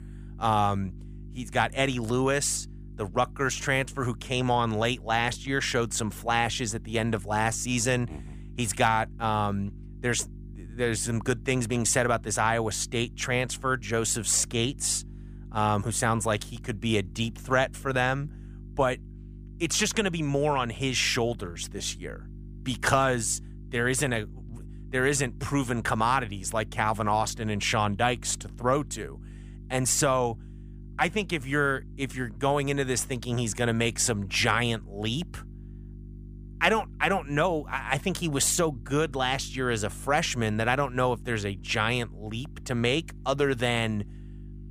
um, he's got eddie lewis the Rutgers transfer who came on late last year showed some flashes at the end of last season. Mm-hmm. He's got um, there's there's some good things being said about this Iowa State transfer Joseph Skates, um, who sounds like he could be a deep threat for them. But it's just going to be more on his shoulders this year because there isn't a there isn't proven commodities like Calvin Austin and Sean Dykes to throw to, and so. I think if you're if you're going into this thinking he's gonna make some giant leap, i don't I don't know. I, I think he was so good last year as a freshman that I don't know if there's a giant leap to make other than